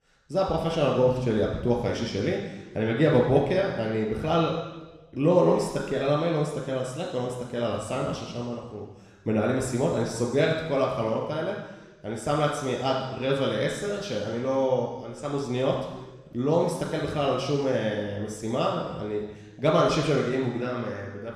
זה הפרופשיונל גרוב שלי, הפיתוח האישי שלי. אני מגיע בבוקר, אני בכלל לא מסתכל על המייל, לא מסתכל על ה לא ולא מסתכל על הסאנה, ששם אנחנו מנהלים משימות. אני סוגר את כל החלונות האלה, אני שם לעצמי עד רבע לעשר, שאני לא... אני שם אוזניות, לא מסתכל בכלל על שום uh, משימה. אני... גם האנשים שמגיעים מוקדם, uh,